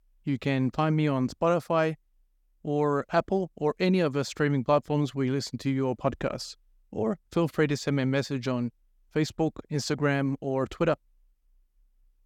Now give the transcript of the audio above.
you can find me on Spotify, or Apple, or any of the streaming platforms where you listen to your podcasts, or feel free to send me a message on Facebook, Instagram, or Twitter.